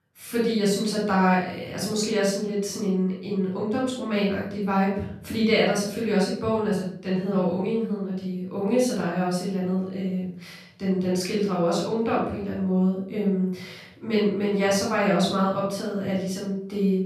fordi jeg synes, at der altså måske også sådan lidt sådan en, en, ungdomsromanagtig vibe. Fordi det er der selvfølgelig også i bogen. Altså, den hedder Ungenheden og de unge, så der er også et eller andet... Øh, den, den, skildrer jo også ungdom på en eller anden måde. Øh, men, men ja, så var jeg også meget optaget af ligesom det,